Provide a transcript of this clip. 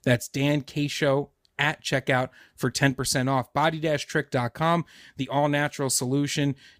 That's DanKSHO at checkout for 10% off. Body Trick.com, the all natural solution